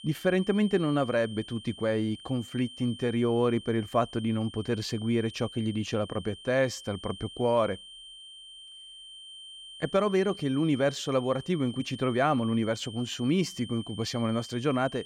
Differentemente non avrebbe tutti quei conflitti interiori per il fatto di non poter seguire ciò che gli dice la propria testa, il proprio cuore. È però vero che l'universo lavorativo in cui ci troviamo, l'universo consumistico in cui passiamo le nostre giornate,